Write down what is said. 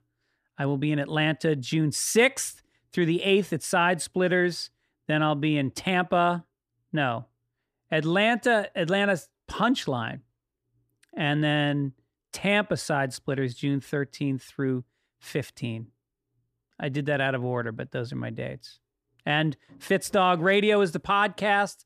I will be in Atlanta June 6th through the 8th at Side Splitters. Then I'll be in Tampa. No, Atlanta, Atlanta's punchline. And then Tampa side splitters, June 13th through 15. I did that out of order, but those are my dates. And Fitz Dog Radio is the podcast.